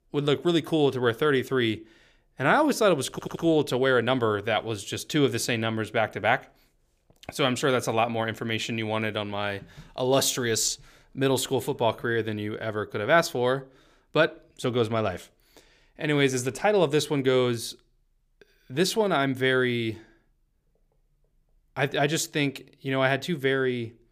would look really cool to wear thirty three. And I always thought it was cool to wear a number that was just two of the same numbers back to back. So, I'm sure that's a lot more information you wanted on my illustrious middle school football career than you ever could have asked for. But so goes my life. Anyways, as the title of this one goes, this one I'm very, I, I just think, you know, I had two very